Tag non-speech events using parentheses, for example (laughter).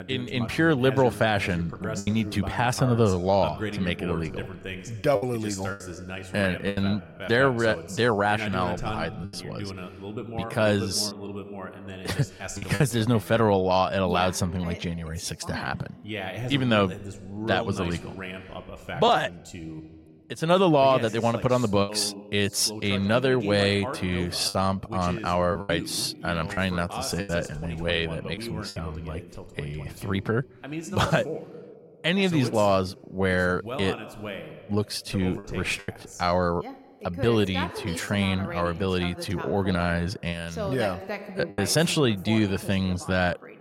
in in pure liberal fashion, we need to pass another law to make it illegal, double illegal. And and their their rationale behind this was because. (laughs) because there's no federal law it allowed something like January 6th to happen, even though that was illegal. But it's another law that they want to put on the books. It's another way to stomp on our rights. And I'm trying not to say that in a way that makes me sound like a threeper. But any of these laws where it looks to restrict our ability to train, our ability to organize, and yeah essentially do the things that